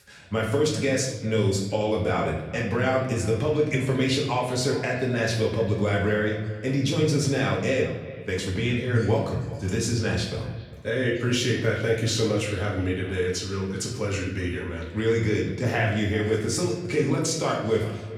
My first guest knows all about it. Ed Brown is the Public Information Officer at the Nashville Public Library, and he joins us now. Ed, thanks for being here, and welcome to This Is Nashville. Hey, appreciate that. Thank you so much for having me today. It's a real it's a pleasure to be here, man. Really good to have you here with us. So, OK, let's start with